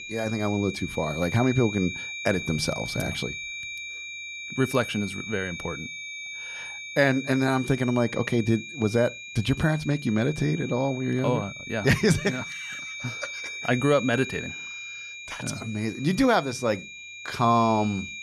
yeah, I think I went a little too far. Like, how many people can edit themselves actually? Yeah. Reflection is re- very important. And and then I'm thinking, I'm like, okay, did was that did your parents make you meditate at all when you were young? Oh uh, yeah. yeah. yeah. I grew up meditating. That's yeah. amazing. You do have this like calm